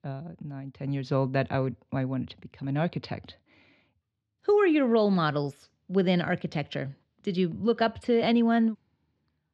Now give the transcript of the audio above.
uh, nine, 10 years old, that I, would, I wanted to become an architect. Who were your role models within architecture? Did you look up to anyone?